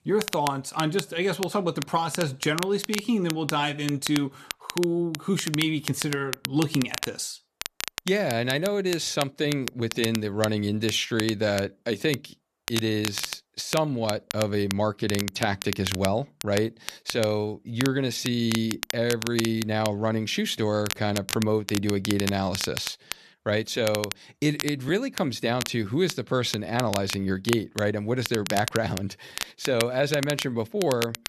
your thoughts on just I guess we'll talk about the process generally speaking, then we'll dive into who who should maybe consider looking at this. Yeah, and I know it is something within the running industry that I think it is somewhat of a marketing tactic as well, right? So you're going to see every now running shoe store kind of promote they do a gait analysis, right? So it it really comes down to who is the person analyzing your gait, right? And what is their background? So as I mentioned before,